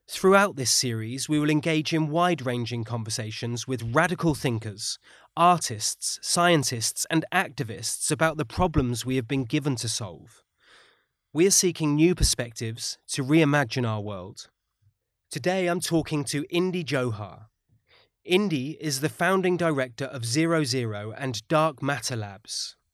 Throughout this series, we will engage in wide ranging conversations with radical thinkers, artists, scientists, and activists about the problems we have been given to solve. We are seeking new perspectives to reimagine our world. Today, I'm talking to Indy Johar. Indy is the founding director of Zero Zero and Dark Matter Labs.